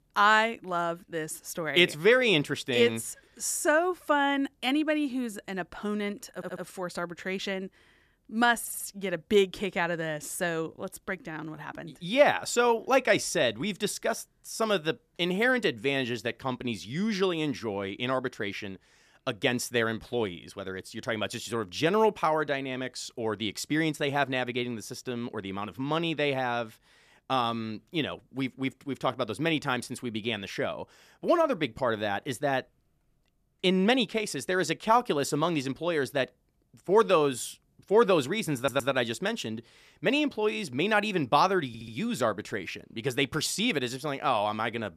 I love this story. It's very interesting. It's so fun. Anybody who's an opponent of forced arbitration must get a big kick out of this. So let's break down what happened. Yeah. So, like I said, we've discussed some of the inherent advantages that companies usually enjoy in arbitration. Against their employees, whether it's you're talking about just sort of general power dynamics, or the experience they have navigating the system, or the amount of money they have, um, you know, we've we've we've talked about those many times since we began the show. But one other big part of that is that, in many cases, there is a calculus among these employers that, for those. For those reasons that I just mentioned, many employees may not even bother to use arbitration because they perceive it as if like, something, oh, am I going to